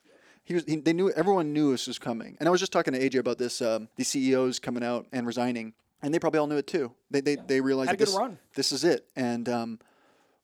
He was, he, they knew everyone knew this was coming. And I was just talking to AJ about this, um, these CEOs coming out and resigning, and they probably all knew it too. They they yeah. they realized Had a that good this run. this is it, and. Um,